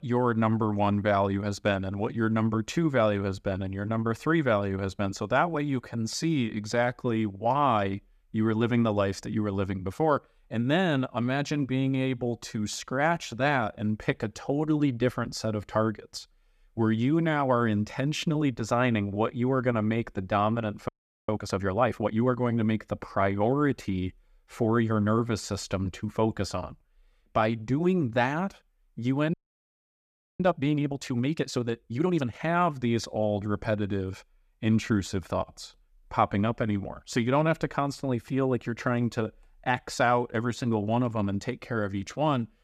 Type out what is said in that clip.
your number one value has been, and what your number two value has been, and your number three value has been. So that way you can see exactly why you were living the life that you were living before. And then imagine being able to scratch that and pick a totally different set of targets where you now are intentionally designing what you are going to make the dominant focus of your life, what you are going to make the priority for your nervous system to focus on. By doing that, you end up being able to make it so that you don't even have these old repetitive, intrusive thoughts popping up anymore. So you don't have to constantly feel like you're trying to X out every single one of them and take care of each one,